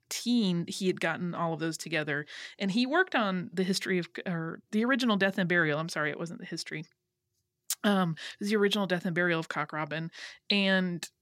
he had gotten all of those together. And he worked on the history of, or the original death and burial. I'm sorry, it wasn't the history. Um, it was the original death and burial of Cock Robin. And